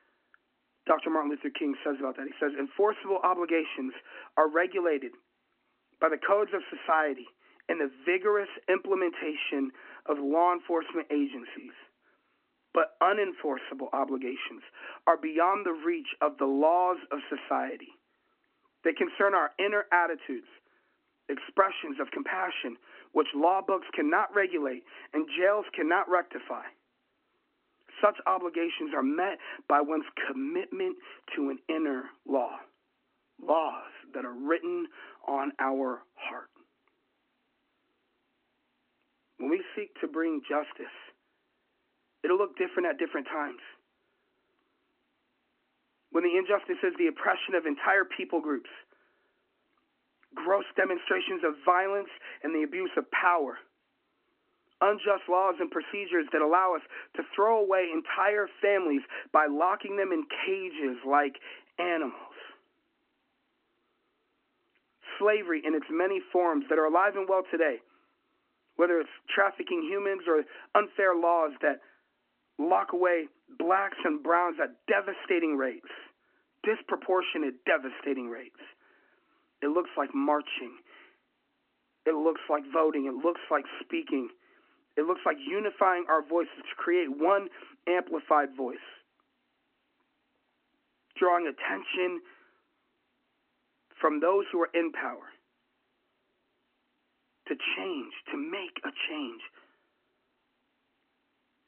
Dr. Martin Luther King says about that. He says, Enforceable obligations are regulated by the codes of society and the vigorous implementation of law enforcement agencies. But unenforceable obligations are beyond the reach of the laws of society. They concern our inner attitudes, expressions of compassion, which law books cannot regulate and jails cannot rectify. Such obligations are met by one's commitment to an inner law, laws that are written on our heart. When we seek to bring justice, It'll look different at different times. When the injustice is the oppression of entire people groups, gross demonstrations of violence and the abuse of power, unjust laws and procedures that allow us to throw away entire families by locking them in cages like animals, slavery in its many forms that are alive and well today, whether it's trafficking humans or unfair laws that Lock away blacks and browns at devastating rates, disproportionate devastating rates. It looks like marching, it looks like voting, it looks like speaking, it looks like unifying our voices to create one amplified voice, drawing attention from those who are in power to change, to make a change.